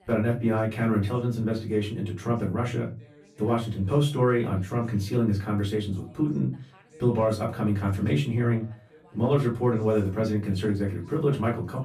about an FBI counterintelligence investigation into Trump and Russia, the Washington Post story on Trump concealing his conversations with Putin, Bill Barr's upcoming confirmation hearing. Mueller's report on whether the president can assert executive privilege, Michael Co-